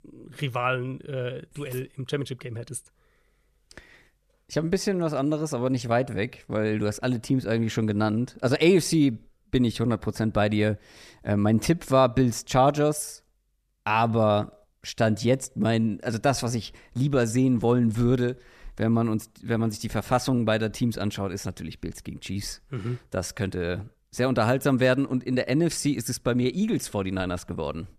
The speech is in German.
äh, im Championship-Game hättest. Ich habe ein bisschen was anderes, aber nicht weit weg, weil du hast alle Teams eigentlich schon genannt. Also AFC bin ich 100 bei dir. Äh, mein Tipp war Bills Chargers, aber stand jetzt mein Also das, was ich lieber sehen wollen würde, wenn man, uns, wenn man sich die Verfassung beider Teams anschaut, ist natürlich Bills gegen Chiefs. Mhm. Das könnte sehr unterhaltsam werden und in der NFC ist es bei mir Eagles 49ers geworden.